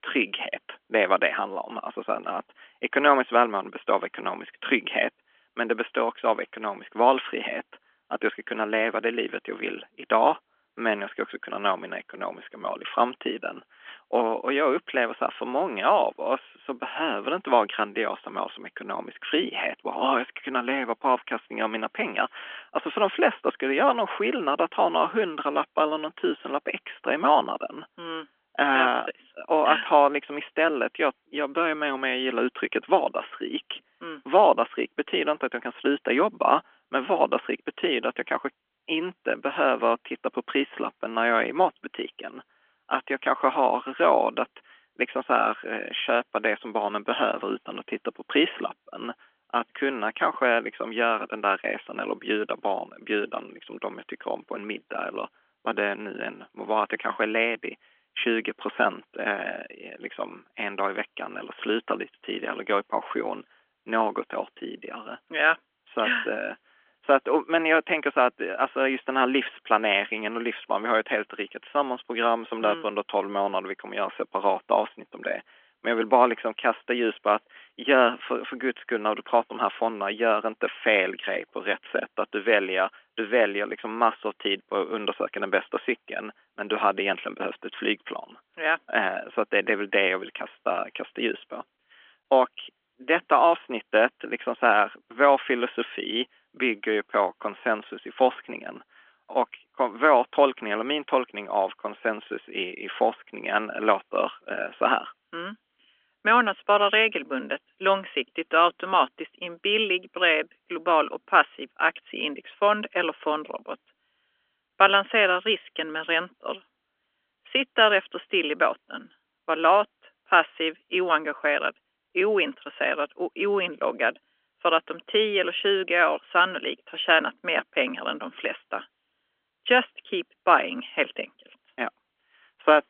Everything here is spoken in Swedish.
trygghet. Det är vad det handlar om. Alltså att ekonomisk välmående består av ekonomisk trygghet, men det består också av ekonomisk valfrihet. Att jag ska kunna leva det livet jag vill idag, men jag ska också kunna nå mina ekonomiska mål i framtiden. Och, och Jag upplever så här, för många av oss så behöver det inte vara grandiosa mål som ekonomisk frihet. Wow, jag ska kunna leva på avkastningen av mina pengar. Alltså för de flesta skulle det göra någon skillnad att ha några lappar eller tusen tusenlapp extra i månaden. Mm. Ja, äh, och att ha liksom istället Jag, jag börjar med och med att gilla uttrycket vardagsrik. Mm. Vardagsrik betyder inte att jag kan sluta jobba, men vardagsrik betyder att jag kanske inte behöver titta på prislappen när jag är i matbutiken. Att jag kanske har råd att liksom så här, köpa det som barnen behöver utan att titta på prislappen. Att kunna kanske liksom göra den där resan eller bjuda barnen, bjuda liksom dem jag tycker om på en middag eller vad det är nu än må vara. Att jag kanske är ledig 20 procent liksom en dag i veckan eller sluta lite tidigare eller gå i pension något år tidigare. Ja. Så att så att, och, men jag tänker så här att alltså just den här livsplaneringen och livsplanen. Vi har ju ett helt riktigt sammansprogram som löper mm. under tolv månader. Vi kommer göra separata avsnitt om det. Men jag vill bara liksom kasta ljus på att gör, för, för guds skull när du pratar om de här fonderna gör inte fel grej på rätt sätt. Att du väljer, du väljer liksom massor av tid på att undersöka den bästa cykeln men du hade egentligen behövt ett flygplan. Ja. Så att det, det är väl det jag vill kasta, kasta ljus på. Och Detta avsnittet, liksom så här, vår filosofi bygger ju på konsensus i forskningen. Och vår tolkning, eller min tolkning, av konsensus i, i forskningen låter eh, så här. Mm. regelbundet, långsiktigt och automatiskt i en billig, bred, global och passiv aktieindexfond eller fondrobot. Balanserar risken med räntor. Sitt därefter still i båten. Var lat, passiv, oengagerad, ointresserad och oinloggad för att de 10 eller 20 år sannolikt har tjänat mer pengar än de flesta. Just keep buying, helt enkelt. Ja. Så, att